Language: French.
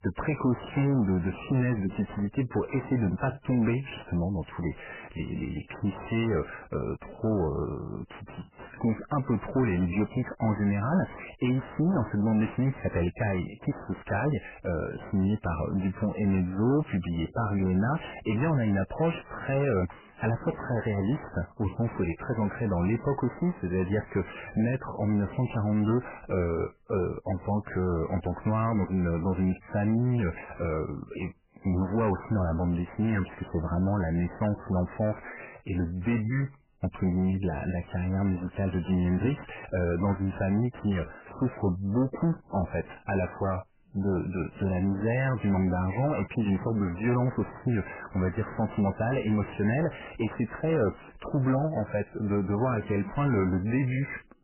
de précautions, de, de finesse, de subtilité, pour essayer de ne pas tomber justement dans tous les, les, les, les clichés euh, trop euh, qui, qui, qui conflent un peu trop les, les biopics en général. Et ici, dans cette bande dessinée qui s'appelle Kai, *Kiss the Sky*, euh, signée par Dupont et Mezzo, publiée par Glénat, eh bien, on a une approche très euh, à la fois très réaliste, au sens où elle est très ancrée dans l'époque aussi, c'est-à-dire que naître en 1942 euh, euh, en, tant que, en tant que noir dans une dans une famille, euh, et on le voit aussi dans la bande dessinée, hein, puisque c'est vraiment la naissance, l'enfance et le début entre guillemets de la, de la carrière musicale de Jimi Hendrix euh, dans une famille qui souffre beaucoup en fait, à la fois de, de, de la misère, du manque d'argent, et puis d'une sorte de violence aussi, on va dire, sentimentale, émotionnelle. Et c'est très euh, troublant, en fait, de, de voir à quel point le, le début